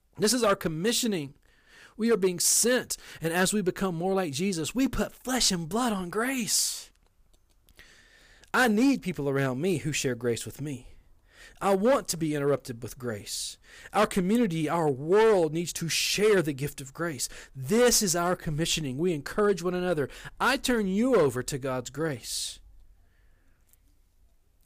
This is our commissioning. We are being sent. And as we become more like Jesus, we put flesh and blood on grace. I need people around me who share grace with me. I want to be interrupted with grace. Our community, our world needs to share the gift of grace. This is our commissioning. We encourage one another. I turn you over to God's grace.